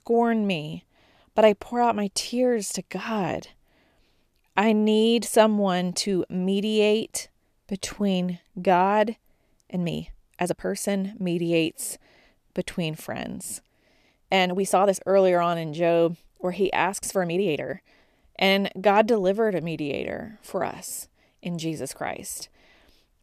me, but I pour out my tears to God. I need someone to mediate between God and me as a person mediates between friends. And we saw this earlier on in Job where he asks for a mediator, and God delivered a mediator for us in Jesus Christ